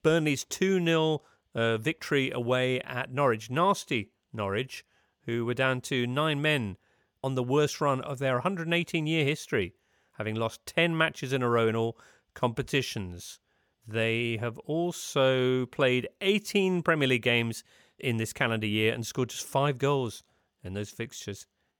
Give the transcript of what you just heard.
Burnley's 2-0 uh, victory away at Norwich. Nasty Norwich, who were down to nine men on the worst run of their 118 year history, having lost 10 matches in a row in all competitions. They have also played 18 Premier League games in this calendar year and scored just five goals in those fixtures.